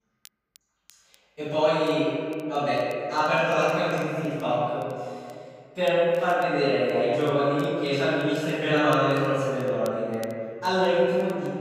E poi, vabbè, ha aperto l'account di TikTok per far vedere ai giovani che Salvini stringe la mano alle forze dell'ordine, al ritmo di